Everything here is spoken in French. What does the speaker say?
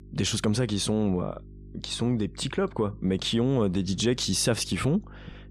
des choses comme ça qui sont qui sont des petits clubs quoi mais qui ont des DJ qui savent ce qu'ils font